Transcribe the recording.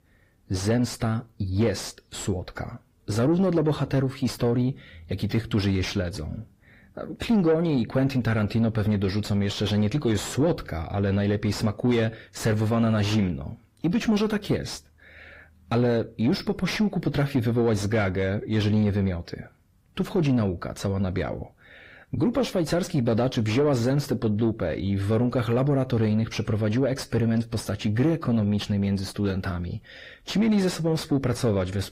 Zemsta jest słodka. Zarówno dla bohaterów historii, jak i tych, którzy je śledzą. Klingoni i Quentin Tarantino pewnie dorzucą jeszcze, że nie tylko jest słodka, ale najlepiej smakuje serwowana na zimno. I być może tak jest. Ale już po posiłku potrafi wywołać zgagę, jeżeli nie wymioty. Tu wchodzi nauka, cała na biało. Grupa szwajcarskich badaczy wzięła zemstę pod lupę i w warunkach laboratoryjnych przeprowadziła eksperyment w postaci gry ekonomicznej między studentami. Ci mieli ze sobą współpracować we